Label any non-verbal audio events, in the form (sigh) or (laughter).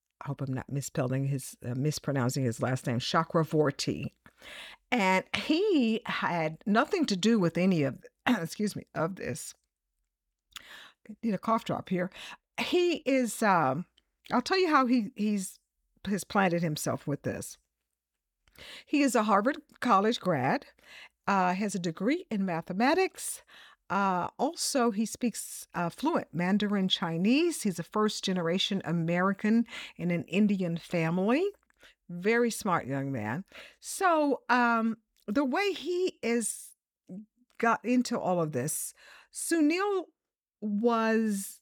I hope I'm not misspelling his uh, mispronouncing his last name, Chakra And he had nothing to do with any of, (clears throat) excuse me, of this. I need a cough drop here. He is. Um, I'll tell you how he he's has planted himself with this he is a harvard college grad uh, has a degree in mathematics uh, also he speaks uh, fluent mandarin chinese he's a first generation american in an indian family very smart young man so um, the way he is got into all of this sunil was